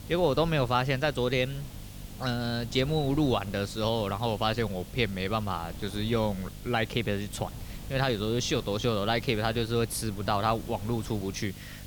结果我都没有发现，在昨天。嗯、呃，节目录完的时候，然后我发现我片没办法，就是用 Lightkeeper 去传，因为他有时候是秀多秀多，Lightkeeper 他就是会吃不到，他网路出不去